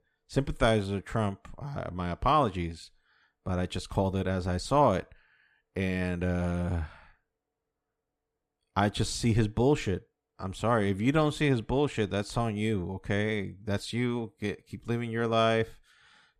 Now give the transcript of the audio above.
sympathizer trump uh, my apologies but i just called it as i saw it and uh i just see his bullshit i'm sorry if you don't see his bullshit that's on you okay that's you Get, keep living your life